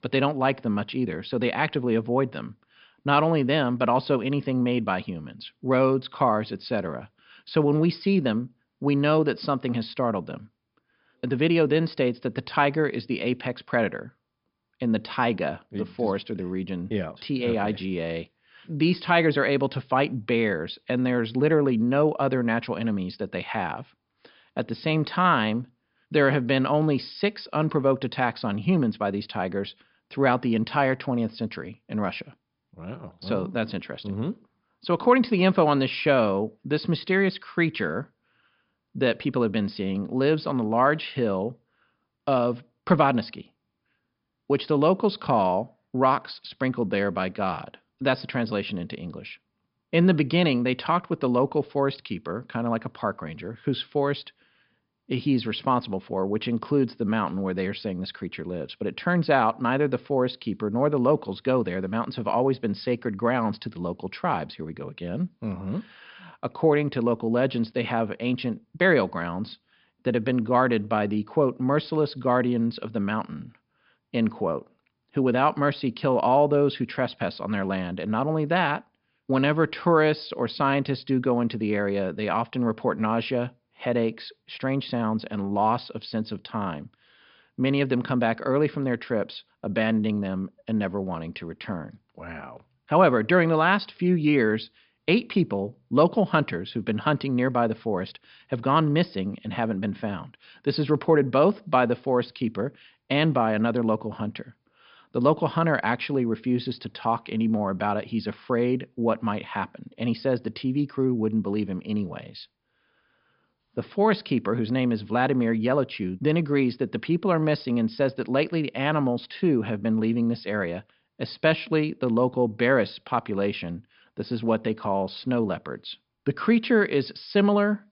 but they don't like them much either, so they actively avoid them. Not only them, but also anything made by humans, roads, cars, etc. So when we see them, we know that something has startled them. The video then states that the tiger is the apex predator. In the taiga, the yeah. forest or the region, T A I G A. These tigers are able to fight bears, and there's literally no other natural enemies that they have. At the same time, there have been only six unprovoked attacks on humans by these tigers throughout the entire 20th century in Russia. Wow. So wow. that's interesting. Mm-hmm. So, according to the info on this show, this mysterious creature that people have been seeing lives on the large hill of Pravodnisky. Which the locals call rocks sprinkled there by God. That's the translation into English. In the beginning, they talked with the local forest keeper, kind of like a park ranger, whose forest he's responsible for, which includes the mountain where they are saying this creature lives. But it turns out neither the forest keeper nor the locals go there. The mountains have always been sacred grounds to the local tribes. Here we go again. Mm-hmm. According to local legends, they have ancient burial grounds that have been guarded by the, quote, merciless guardians of the mountain end quote who without mercy kill all those who trespass on their land and not only that whenever tourists or scientists do go into the area they often report nausea headaches strange sounds and loss of sense of time many of them come back early from their trips abandoning them and never wanting to return. wow. however during the last few years eight people local hunters who've been hunting nearby the forest have gone missing and haven't been found this is reported both by the forest keeper and by another local hunter. The local hunter actually refuses to talk anymore about it. He's afraid what might happen. And he says the TV crew wouldn't believe him anyways. The forest keeper, whose name is Vladimir Yelichu, then agrees that the people are missing and says that lately the animals too have been leaving this area, especially the local bearish population. This is what they call snow leopards. The creature is similar